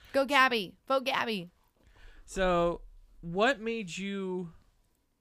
go gabby vote gabby so what made you